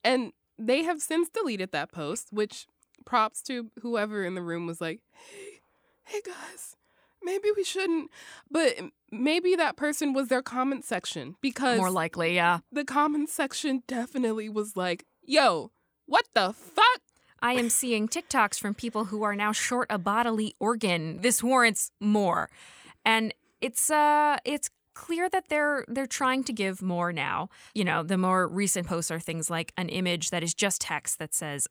and they have since deleted that post which props to whoever in the room was like hey hey guys maybe we shouldn't but maybe that person was their comment section because more likely yeah, the comment section definitely was like yo what the fuck i am seeing tiktoks from people who are now short a bodily organ this warrants more and it's uh it's Clear that they're they're trying to give more now. You know, the more recent posts are things like an image that is just text that says